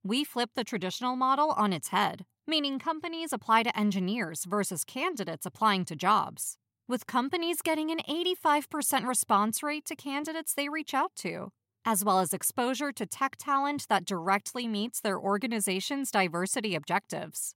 We flip the traditional model on its head, meaning companies apply to engineers versus candidates applying to jobs, with companies getting an 85% response rate to candidates they reach out to. As well as exposure to tech talent that directly meets their organization's diversity objectives,